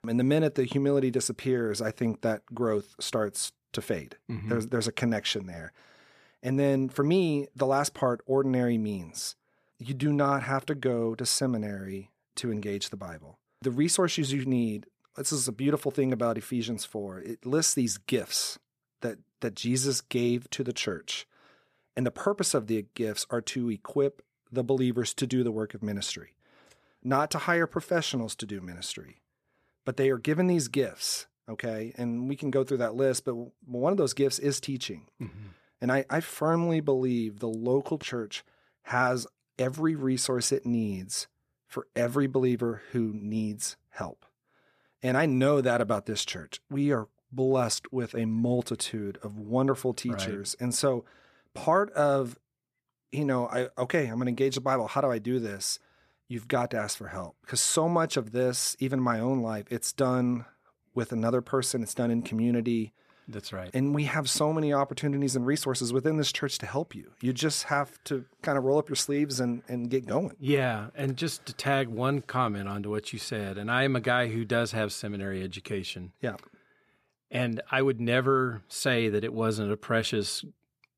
And the minute the humility disappears, I think that growth starts to fade. Mm-hmm. There's, there's a connection there. And then for me, the last part ordinary means you do not have to go to seminary to engage the Bible. The resources you need this is a beautiful thing about Ephesians 4, it lists these gifts. That, that Jesus gave to the church. And the purpose of the gifts are to equip the believers to do the work of ministry, not to hire professionals to do ministry. But they are given these gifts, okay? And we can go through that list, but one of those gifts is teaching. Mm-hmm. And I, I firmly believe the local church has every resource it needs for every believer who needs help. And I know that about this church. We are blessed with a multitude of wonderful teachers. Right. And so part of you know I okay, I'm going to engage the Bible. How do I do this? You've got to ask for help. Cuz so much of this, even my own life, it's done with another person, it's done in community. That's right. And we have so many opportunities and resources within this church to help you. You just have to kind of roll up your sleeves and and get going. Yeah, and just to tag one comment onto what you said. And I am a guy who does have seminary education. Yeah. And I would never say that it wasn't a precious,